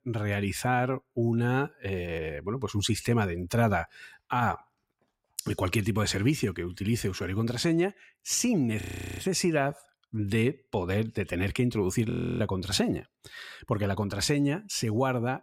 realizar una eh, bueno, pues un sistema de entrada a cualquier tipo de servicio que utilice usuario y contraseña sin necesidad de poder de tener que introducir la contraseña. Porque la contraseña se guarda